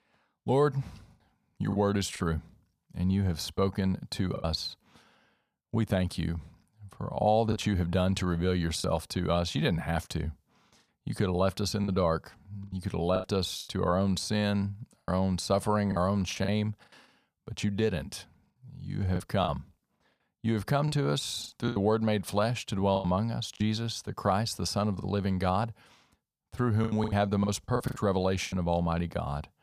lord your word is true and you have spoken to us we thank you. For all that you have done to reveal yourself to us, you didn't have to. You could have left us in the dark. You could have left us to our own sin, our own suffering, our own shame, but you didn't. You have come. You have come to us through the Word made flesh to dwell among us, Jesus, the Christ, the Son of the living God, through whom we have the most perfect revelation of Almighty God.